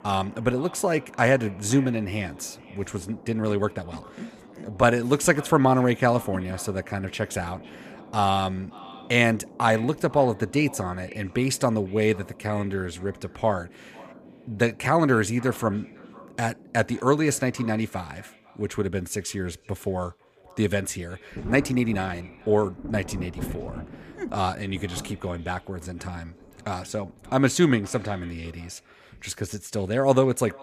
Um, but it looks like I had to zoom in enhance, which was, didn't really work that well, but it looks like it's from Monterey, California. So that kind of checks out. Um and i looked up all of the dates on it and based on the way that the calendar is ripped apart the calendar is either from at, at the earliest 1995 which would have been six years before the events here mm-hmm. 1989 or 1984 hmm. uh, and you could just keep going backwards in time uh, so i'm assuming sometime in the 80s just because it's still there although it's like